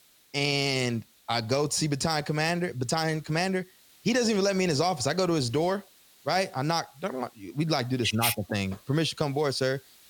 and. I go to see battalion commander, battalion commander. He doesn't even let me in his office. I go to his door, right? I knock, we'd like do this knocking thing. Permission to come aboard, sir.